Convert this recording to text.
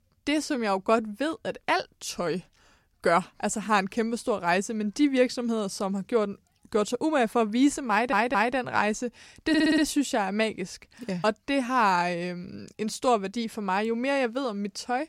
det som jeg jo godt ved, at alt tøj gør, altså har en kæmpe stor rejse, men de virksomheder, som har gjort, gjort sig umage for at vise mig den rejse, det synes jeg er magisk. Ja. Og det har øhm, en stor værdi for mig. Jo mere jeg ved om mit tøj,